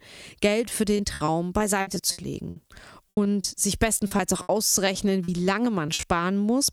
Geld für den Traum beiseite zu legen. Und sich bestenfalls auch auszurechnen, wie lange man sparen muss,